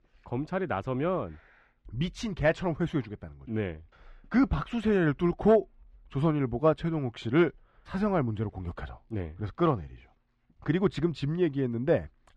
검찰이 나서면, 미친 개처럼 회수해주겠다는 거죠. 네. 그 박수세를 뚫고, 조선일보가 최동욱 씨를 사생활 문제로 공격하죠. 네. 그래서 끌어내리죠. 그리고 지금 집 얘기했는데